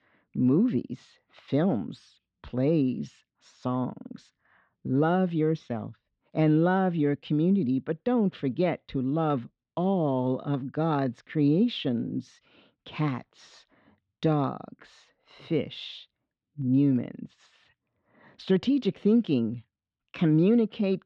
movies, films, plays, songs. Love yourself and love your community, but don't forget to love all of God's creations cats, dogs, fish, humans. Strategic thinking communicate,